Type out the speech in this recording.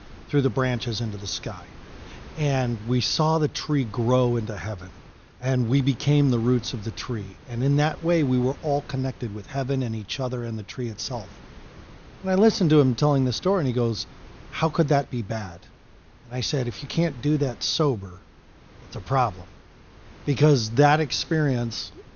through the branches into the sky and we saw the tree grow into heaven and we became the roots of the tree and in that way we were all connected with heaven and each other and the tree itself and i listened to him telling the story and he goes how could that be bad and i said if you can't do that sober it's a problem because that experience